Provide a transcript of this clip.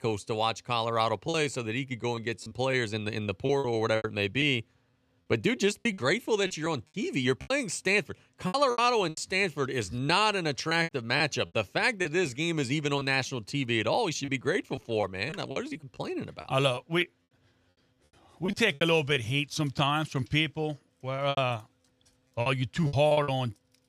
to watch Colorado play so that he could go and get some players in the in the portal or whatever it may be. But dude, just be grateful that you're on TV. You're playing Stanford. Colorado and Stanford is not an attractive matchup. The fact that this game is even on national TV at all, he should be grateful for, man. What is he complaining about? Hello, we We take a little bit of heat sometimes from people where uh oh you're too hard on